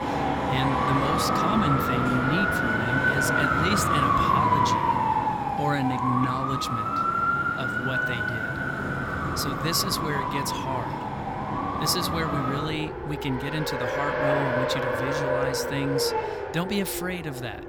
and the most common thing you need from them is at least an apology or an acknowledgement of what they did so this is where it gets hard this is where we really we can get into the heart realm i want you to visualize things don't be afraid of that